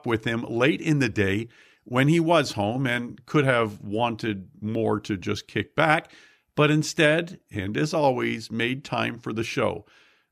with him late in the day when he was home and could have wanted more to just kick back, but instead, and as always, made time for the show.